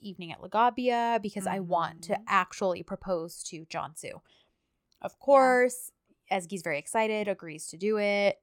evening at Lagabia because mm-hmm. I want to actually propose to John Tzu. Of course, yeah. Esge's very excited, agrees to do it,